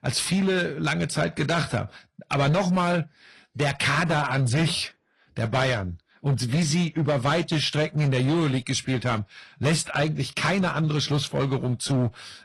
als viele lange Zeit gedacht haben. Aber nochmal, der Kader an sich der Bayern und wie sie über weite Strecken in der Euroleague gespielt haben, lässt eigentlich keine andere Schlussfolgerung zu,